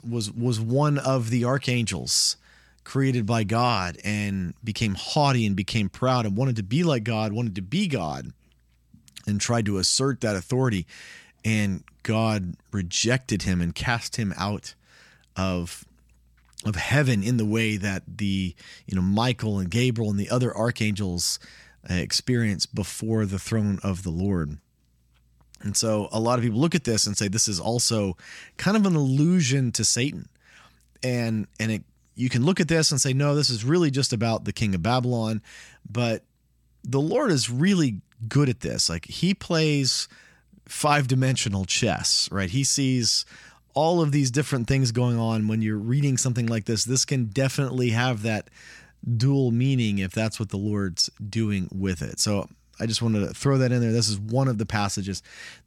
was was one of the archangels created by God and became haughty and became proud and wanted to be like God, wanted to be God, and tried to assert that authority and god rejected him and cast him out of of heaven in the way that the you know michael and gabriel and the other archangels experience before the throne of the lord and so a lot of people look at this and say this is also kind of an allusion to satan and and it you can look at this and say no this is really just about the king of babylon but the lord is really good at this like he plays five-dimensional chess, right? He sees all of these different things going on when you're reading something like this. This can definitely have that dual meaning if that's what the Lord's doing with it. So, I just wanted to throw that in there. This is one of the passages